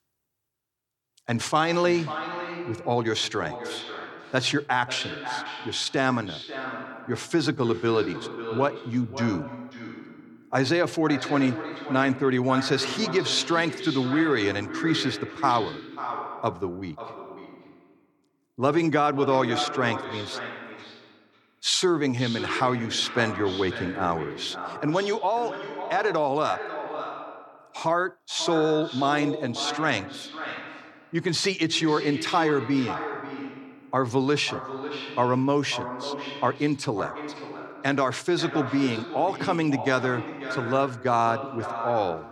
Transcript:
10.5. And finally, with all your strength. That's your actions, your stamina, your physical abilities, what you do. Isaiah 40, 29, 31 says, He gives strength to the weary and increases the power of the weak. Loving God with all your strength means serving Him in how you spend your waking hours. And when you all add it all up heart, soul, mind, and strength you can see it's your entire being, our volition, our emotions, our intellect, and our physical being all coming together to love god with all